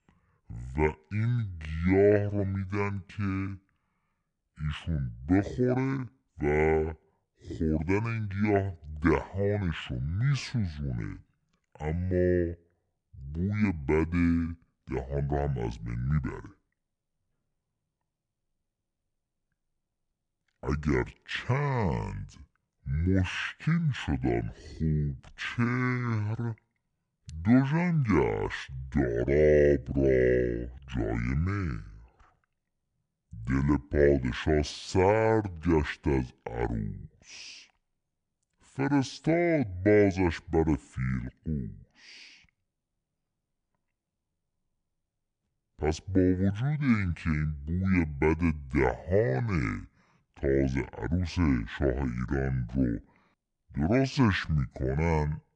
و این گیاه رو میدن که ایشون بخوره و خوردن این گیاه دهانش رو میسوزونه اما بوی بد دهان رو هم از بین میبره اگر چند مشکین شدن خوب چهر دو گشت داراب را جای مهر دل پادشاه سرد گشت از عروس فرستاد بازش بر فیلقوس پس با وجود اینکه این بوی بد دهان تازه عروس شاه ایران رو درستش میکنن